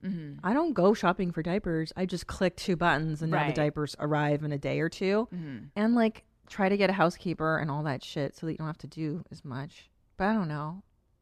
i don't go shopping for diapers i just click two buttons and now right. the diapers arrive in a day or two mm-hmm. and like try to get a housekeeper and all that shit so that you don't have to do as much but i don't know